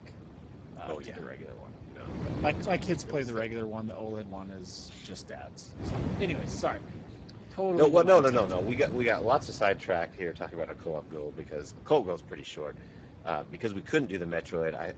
uh, oh, yeah. to the regular one. No, my my kids pretty play pretty the tempting. regular one. The OLED one is just dad's. So, anyways, sorry. Totally. no, well, no, no, no, no. We got, we got lots of sidetracked here talking about our co op goal because co op goal is pretty short. Uh, because we couldn't do the Metroid, I